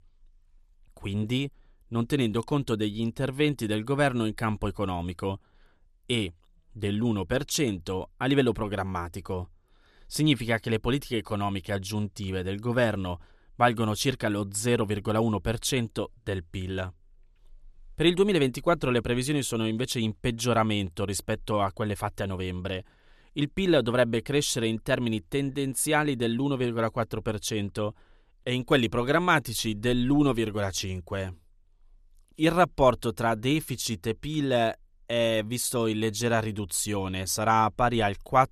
Quindi, non tenendo conto degli interventi del governo in campo economico. E dell'1% a livello programmatico. Significa che le politiche economiche aggiuntive del governo valgono circa lo 0,1% del PIL. Per il 2024 le previsioni sono invece in peggioramento rispetto a quelle fatte a novembre. Il PIL dovrebbe crescere in termini tendenziali dell'1,4% e in quelli programmatici dell'1,5%. Il rapporto tra deficit e PIL è visto in leggera riduzione sarà pari al